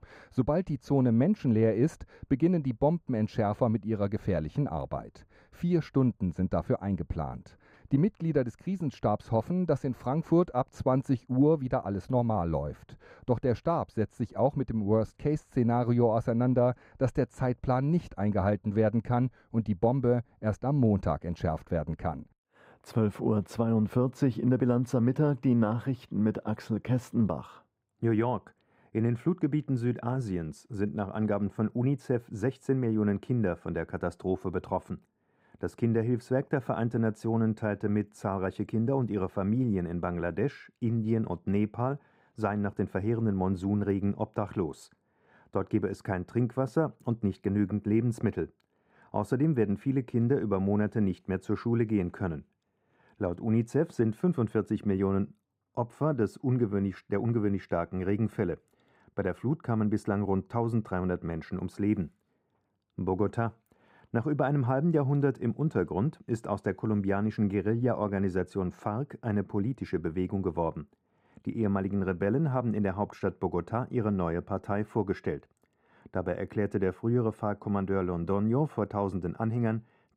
Sobald die Zone menschenleer ist, beginnen die Bombenentschärfer mit ihrer gefährlichen Arbeit. Vier Stunden sind dafür eingeplant. Die Mitglieder des Krisenstabs hoffen, dass in Frankfurt ab 20 Uhr wieder alles normal läuft. Doch der Stab setzt sich auch mit dem Worst-Case-Szenario auseinander, dass der Zeitplan nicht eingehalten werden kann und die Bombe erst am Montag entschärft werden kann. 12:42 Uhr in der Bilanz am Mittag die Nachrichten mit Axel Kestenbach. New York. In den Flutgebieten Südasiens sind nach Angaben von UNICEF 16 Millionen Kinder von der Katastrophe betroffen. Das Kinderhilfswerk der Vereinten Nationen teilte mit, zahlreiche Kinder und ihre Familien in Bangladesch, Indien und Nepal seien nach den verheerenden Monsunregen obdachlos. Dort gebe es kein Trinkwasser und nicht genügend Lebensmittel. Außerdem werden viele Kinder über Monate nicht mehr zur Schule gehen können. Laut UNICEF sind 45 Millionen Opfer des ungewöhnlich, der ungewöhnlich starken Regenfälle. Bei der Flut kamen bislang rund 1300 Menschen ums Leben. Bogota. Nach über einem halben Jahrhundert im Untergrund ist aus der kolumbianischen Guerillaorganisation FARC eine politische Bewegung geworden. Die ehemaligen Rebellen haben in der Hauptstadt Bogota ihre neue Partei vorgestellt. Dabei erklärte der frühere FARC-Kommandeur Londoño vor Tausenden Anhängern: